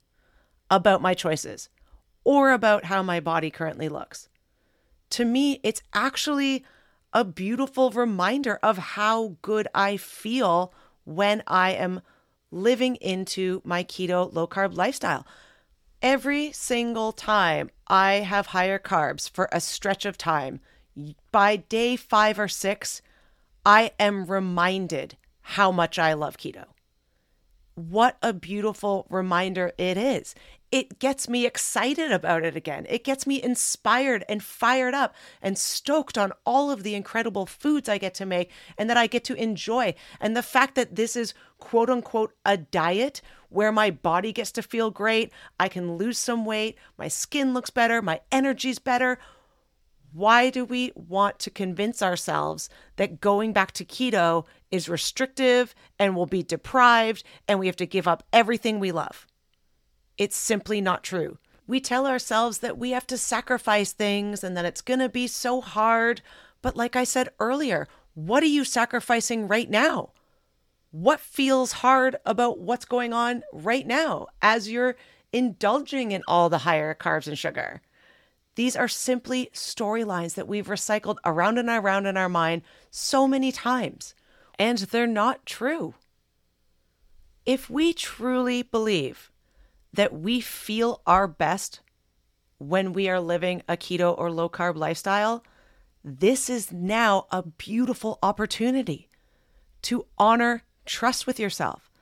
about my choices or about how my body currently looks. To me, it's actually a beautiful reminder of how good I feel when I am living into my keto, low carb lifestyle. Every single time I have higher carbs for a stretch of time, by day five or six, I am reminded how much I love keto. What a beautiful reminder it is it gets me excited about it again it gets me inspired and fired up and stoked on all of the incredible foods i get to make and that i get to enjoy and the fact that this is quote unquote a diet where my body gets to feel great i can lose some weight my skin looks better my energy's better why do we want to convince ourselves that going back to keto is restrictive and we'll be deprived and we have to give up everything we love it's simply not true. We tell ourselves that we have to sacrifice things and that it's going to be so hard. But, like I said earlier, what are you sacrificing right now? What feels hard about what's going on right now as you're indulging in all the higher carbs and sugar? These are simply storylines that we've recycled around and around in our mind so many times. And they're not true. If we truly believe, that we feel our best when we are living a keto or low carb lifestyle. This is now a beautiful opportunity to honor trust with yourself